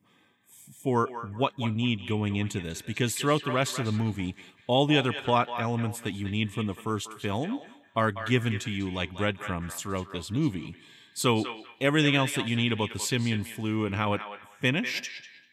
for what you need going into this. Because throughout the rest of the movie, all the other plot elements that you need from the first film are given to you like breadcrumbs throughout this movie. So everything else that you need about the simian flu and how it finished